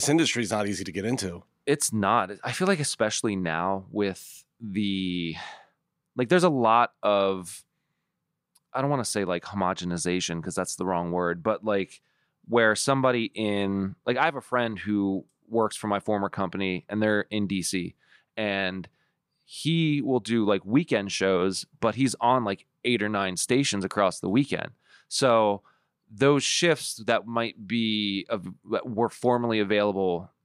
industry is not easy to get into. It's not. I feel like especially now with the like there's a lot of I don't want to say like homogenization because that's the wrong word, but like where somebody in, like I have a friend who works for my former company and they're in DC and he will do like weekend shows, but he's on like eight or nine stations across the weekend. So, those shifts that might be of, that were formerly available